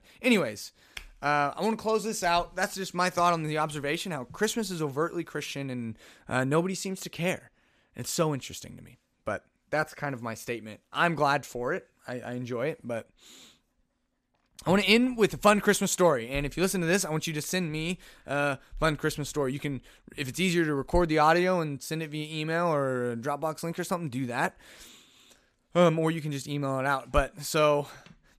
anyways, uh, I want to close this out. That's just my thought on the observation how Christmas is overtly Christian and uh, nobody seems to care. And it's so interesting to me, but that's kind of my statement. I'm glad for it, I, I enjoy it. But I want to end with a fun Christmas story. And if you listen to this, I want you to send me a fun Christmas story. You can, if it's easier to record the audio and send it via email or Dropbox link or something, do that. Um. Or you can just email it out. But so,